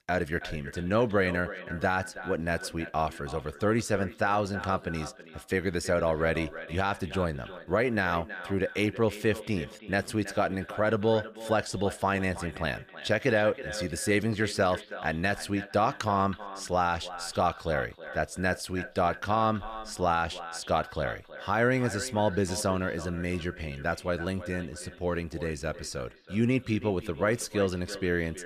out of your team. It's a no-brainer, and that's what NetSuite offers. Over 37,000 companies have figured this out already. You have to join them. Right now, through to April 15th, NetSuite's got an incredible, flexible financing plan. Check it out and see the savings yourself at netsuite.com slash Clary. That's netsuite.com Slash Scott Clary. Hiring as a small business owner is a major pain. That's why LinkedIn is supporting today's episode. You need people with the right skills and experience,